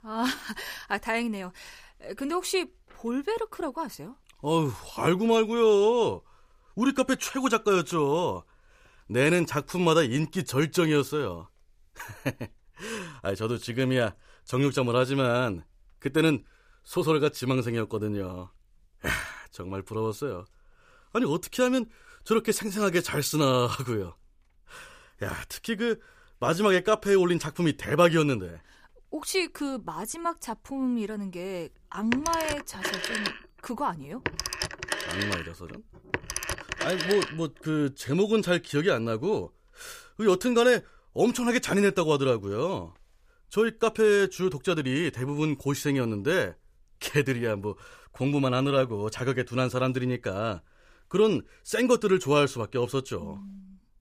아, 아 다행이네요. 근데 혹시 볼베르크라고 아세요? 어우, 고 말고요. 우리 카페 최고 작가였죠. 내는 작품마다 인기 절정이었어요. 저도 지금이야 정육점을 하지만 그때는 소설가 지망생이었거든요. 야, 정말 부러웠어요. 아니 어떻게 하면 저렇게 생생하게 잘 쓰나고요. 하야 특히 그 마지막에 카페에 올린 작품이 대박이었는데. 혹시 그 마지막 작품이라는 게 악마의 자서전 그거 아니에요? 악마의 자서전? 아니 뭐뭐그 제목은 잘 기억이 안 나고 여튼간에 엄청나게 잔인했다고 하더라고요. 저희 카페 주 독자들이 대부분 고시생이었는데. 걔들이야 뭐 공부만 하느라고 자극에 둔한 사람들이니까 그런 센 것들을 좋아할 수밖에 없었죠. 음.